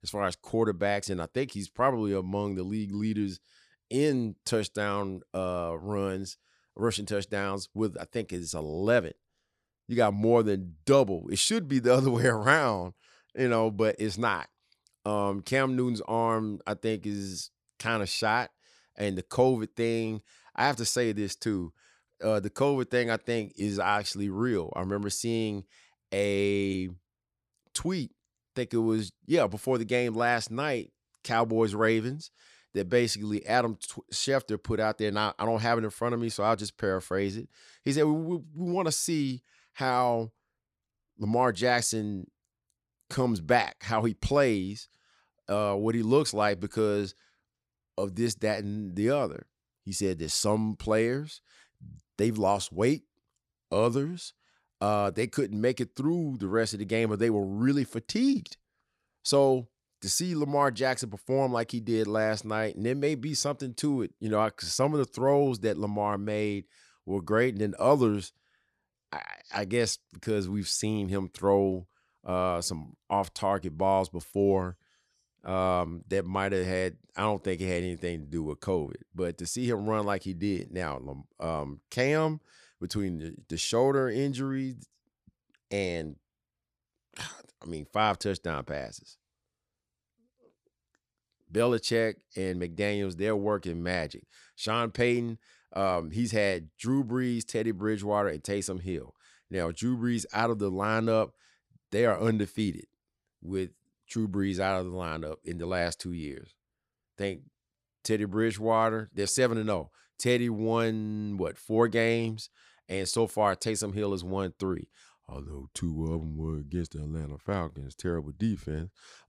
as far as quarterbacks and I think he's probably among the league leaders in touchdown uh, runs, rushing touchdowns with I think it's 11. You got more than double. It should be the other way around, you know, but it's not. Um Cam Newton's arm I think is kind of shot and the COVID thing. I have to say this too. Uh, the COVID thing, I think, is actually real. I remember seeing a tweet, I think it was, yeah, before the game last night, Cowboys Ravens, that basically Adam T- Schefter put out there. Now, I, I don't have it in front of me, so I'll just paraphrase it. He said, We, we, we want to see how Lamar Jackson comes back, how he plays, uh, what he looks like because of this, that, and the other. He said, There's some players. They've lost weight, others. Uh, they couldn't make it through the rest of the game, or they were really fatigued. So, to see Lamar Jackson perform like he did last night, and there may be something to it, you know, because some of the throws that Lamar made were great, and then others, I, I guess, because we've seen him throw uh, some off target balls before. Um, that might have had—I don't think it had anything to do with COVID—but to see him run like he did now, um, Cam, between the, the shoulder injury and—I mean, five touchdown passes. Belichick and McDaniel's—they're working magic. Sean Payton—he's um, had Drew Brees, Teddy Bridgewater, and Taysom Hill. Now Drew Brees out of the lineup; they are undefeated with. True breeze out of the lineup in the last two years. Think Teddy Bridgewater. They're seven and zero. Teddy won what four games, and so far Taysom Hill has won three. Although two of them were against the Atlanta Falcons, terrible defense.